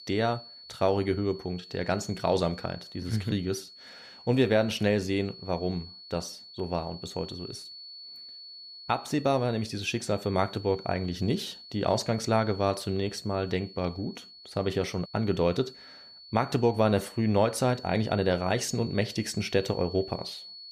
der, trauriger Höhepunkt der ganzen Grausamkeit dieses Krieges. Und wir werden schnell sehen, warum das so war und bis heute so ist. Absehbar war nämlich dieses Schicksal für Magdeburg eigentlich nicht. Die Ausgangslage war zunächst mal denkbar gut. Das habe ich ja schon angedeutet. Magdeburg war in der frühen Neuzeit eigentlich eine der reichsten und mächtigsten Städte Europas.